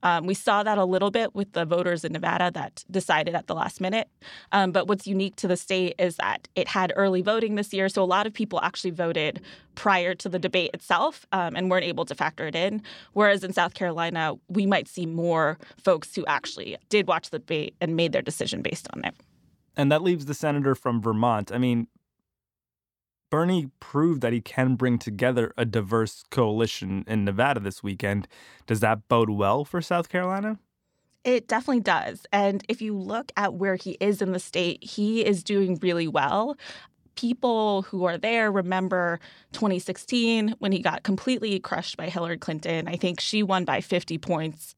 Um, we saw that a little bit with the voters in Nevada that decided at the last minute. Um, but what's unique to the state is that it had early voting this year. So a lot of people actually voted prior to the debate itself um, and weren't able to factor it in. Whereas in South Carolina, carolina we might see more folks who actually did watch the debate and made their decision based on it and that leaves the senator from vermont i mean bernie proved that he can bring together a diverse coalition in nevada this weekend does that bode well for south carolina it definitely does and if you look at where he is in the state he is doing really well People who are there remember 2016 when he got completely crushed by Hillary Clinton. I think she won by 50 points.